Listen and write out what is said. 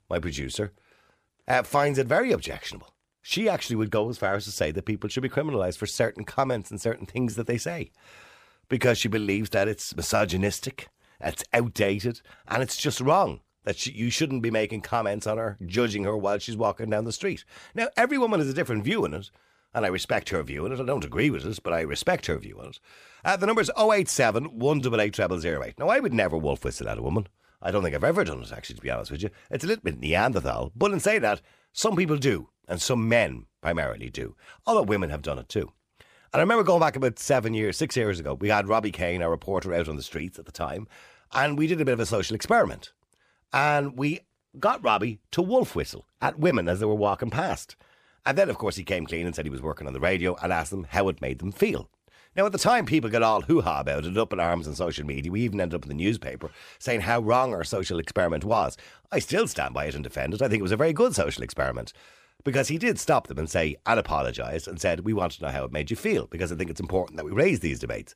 my producer, uh, finds it very objectionable. She actually would go as far as to say that people should be criminalised for certain comments and certain things that they say because she believes that it's misogynistic, it's outdated and it's just wrong. That she, you shouldn't be making comments on her, judging her while she's walking down the street. Now, every woman has a different view on it and I respect her view on it. I don't agree with this but I respect her view on it. Uh, the number is 87 zero eight. Now, I would never wolf whistle at a woman I don't think I've ever done it, actually, to be honest with you. It's a little bit Neanderthal. But in say that, some people do, and some men primarily do. Other women have done it too. And I remember going back about seven years, six years ago, we had Robbie Kane, our reporter, out on the streets at the time, and we did a bit of a social experiment. And we got Robbie to wolf whistle at women as they were walking past. And then, of course, he came clean and said he was working on the radio and asked them how it made them feel. Now, at the time, people got all hoo-ha about it, up in arms on social media. We even ended up in the newspaper saying how wrong our social experiment was. I still stand by it and defend it. I think it was a very good social experiment. Because he did stop them and say, "I apologise, and said, we want to know how it made you feel, because I think it's important that we raise these debates.